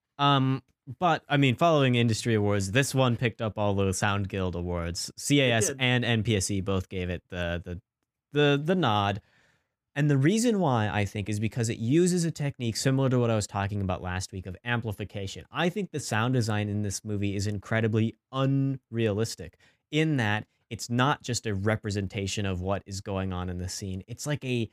Um, but I mean, following industry awards, this one picked up all the Sound Guild awards. CAS and NPSC both gave it the the the the nod. And the reason why I think is because it uses a technique similar to what I was talking about last week of amplification. I think the sound design in this movie is incredibly unrealistic, in that it's not just a representation of what is going on in the scene. It's like a